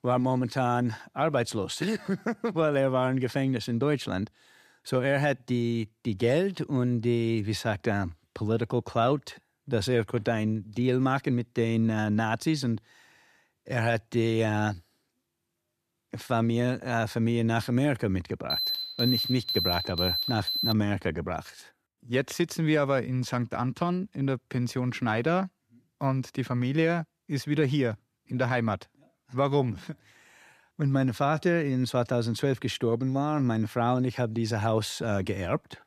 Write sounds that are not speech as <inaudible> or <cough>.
war momentan arbeitslos, <laughs> weil er war in Gefängnis in Deutschland. So er hat die, die Geld und die, wie sagt er, äh, Political Cloud, dass er konnte einen Deal machen mit den äh, Nazis und er hat die... Äh, Familie, äh, Familie nach Amerika mitgebracht. Und nicht nicht gebracht, aber nach Amerika gebracht. Jetzt sitzen wir aber in St. Anton in der Pension Schneider und die Familie ist wieder hier in der Heimat. Ja. Warum? Wenn mein Vater in 2012 gestorben war, meine Frau und ich haben dieses Haus äh, geerbt.